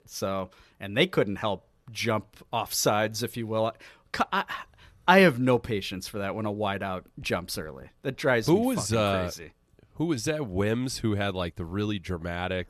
So, and they couldn't help jump off sides, if you will. I, I have no patience for that when a wide out jumps early. That drives who me was, crazy. Uh, who was that Wims who had like the really